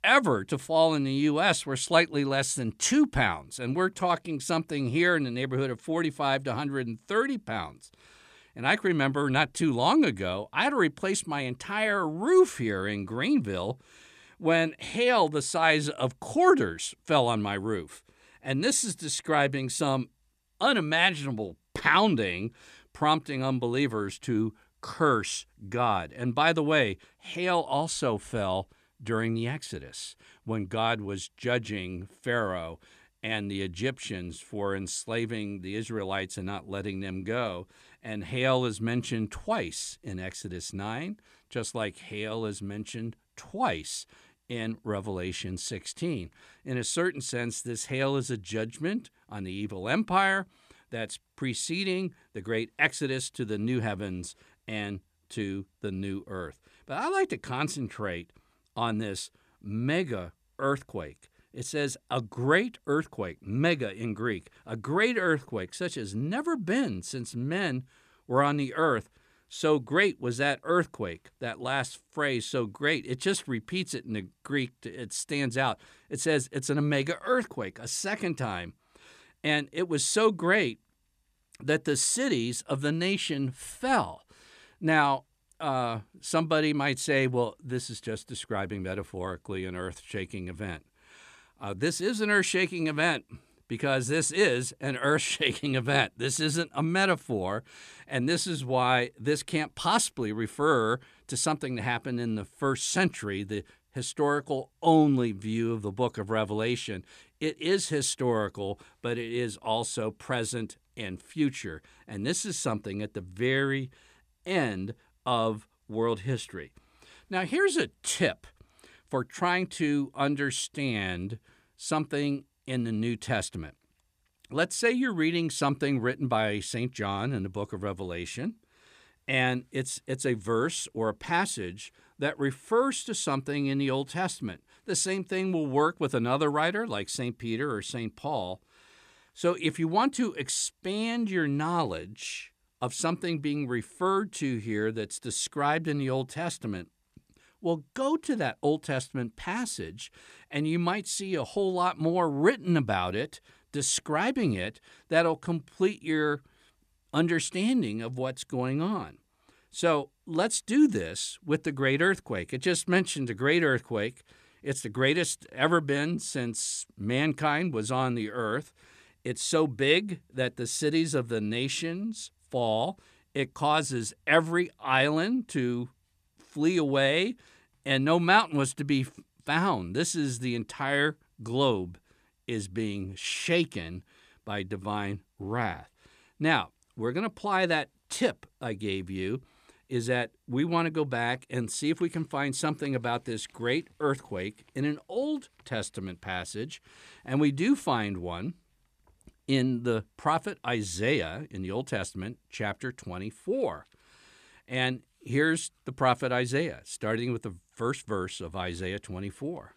ever to fall in the U.S. were slightly less than two pounds. And we're talking something here in the neighborhood of 45 to 130 pounds. And I can remember not too long ago, I had to replace my entire roof here in Greenville. When hail the size of quarters fell on my roof. And this is describing some unimaginable pounding prompting unbelievers to curse God. And by the way, hail also fell during the Exodus when God was judging Pharaoh and the Egyptians for enslaving the Israelites and not letting them go. And hail is mentioned twice in Exodus 9, just like hail is mentioned twice in Revelation 16. In a certain sense, this hail is a judgment on the evil empire that's preceding the great exodus to the new heavens and to the new earth. But I like to concentrate on this mega earthquake. It says a great earthquake, mega in Greek, a great earthquake such as never been since men were on the earth so great was that earthquake, that last phrase, so great. It just repeats it in the Greek, it stands out. It says it's an omega earthquake a second time. And it was so great that the cities of the nation fell. Now, uh, somebody might say, well, this is just describing metaphorically an earth shaking event. Uh, this is an earth shaking event. Because this is an earth shaking event. This isn't a metaphor. And this is why this can't possibly refer to something that happened in the first century, the historical only view of the book of Revelation. It is historical, but it is also present and future. And this is something at the very end of world history. Now, here's a tip for trying to understand something. In the New Testament. Let's say you're reading something written by St. John in the book of Revelation, and it's, it's a verse or a passage that refers to something in the Old Testament. The same thing will work with another writer like St. Peter or St. Paul. So if you want to expand your knowledge of something being referred to here that's described in the Old Testament, well go to that Old Testament passage and you might see a whole lot more written about it describing it that'll complete your understanding of what's going on. So let's do this with the great earthquake. It just mentioned the great earthquake. It's the greatest ever been since mankind was on the earth. It's so big that the cities of the nations fall. It causes every island to flee away and no mountain was to be found this is the entire globe is being shaken by divine wrath now we're going to apply that tip i gave you is that we want to go back and see if we can find something about this great earthquake in an old testament passage and we do find one in the prophet isaiah in the old testament chapter 24 and Here's the prophet Isaiah starting with the first verse of Isaiah 24.